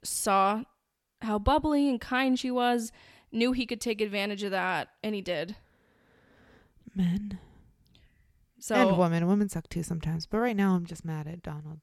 saw how bubbly and kind she was knew he could take advantage of that and he did men so and women women suck too sometimes but right now i'm just mad at donald